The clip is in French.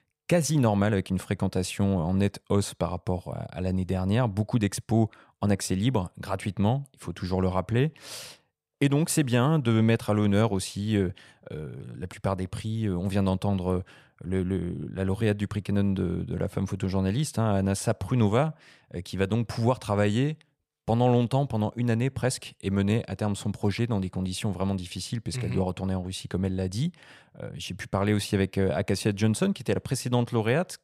quasi normal avec une fréquentation en nette hausse par rapport à, à l'année dernière. Beaucoup d'expos en accès libre, gratuitement, il faut toujours le rappeler. Et donc, c'est bien de mettre à l'honneur aussi euh, euh, la plupart des prix. On vient d'entendre. Le, le, la lauréate du prix Canon de, de la femme photojournaliste hein, Anna Prunova, euh, qui va donc pouvoir travailler pendant longtemps pendant une année presque et mener à terme son projet dans des conditions vraiment difficiles puisqu'elle mmh. doit retourner en Russie comme elle l'a dit euh, j'ai pu parler aussi avec euh, Acacia Johnson qui était la précédente lauréate